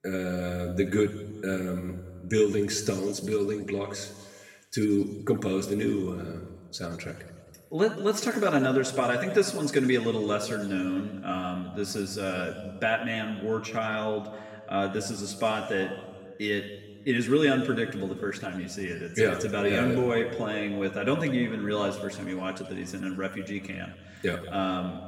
uh, the good. Um, Building stones, building blocks, to compose the new uh, soundtrack. Let, let's talk about another spot. I think this one's going to be a little lesser known. Um, this is uh, Batman War Child. Uh, this is a spot that it, it is really unpredictable the first time you see it. It's, yeah. uh, it's about a young yeah, yeah. boy playing with. I don't think you even realize the first time you watch it that he's in a refugee camp. Yeah. Um,